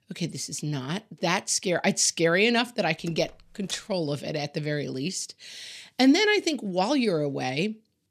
okay, this is not that scary. It's scary enough that I can get control of it at the very least. And then I think while you're away,